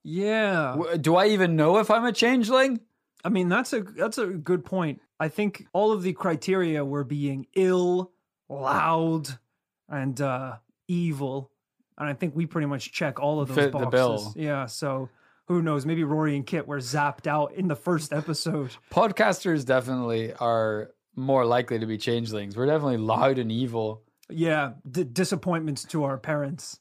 Yeah. Do I even know if I'm a changeling? I mean, that's a that's a good point. I think all of the criteria were being ill, loud, and uh evil. And I think we pretty much check all of those Fit boxes. The bill. Yeah, so who knows? Maybe Rory and Kit were zapped out in the first episode. Podcasters definitely are more likely to be changelings. We're definitely loud and evil. Yeah, d- disappointments to our parents.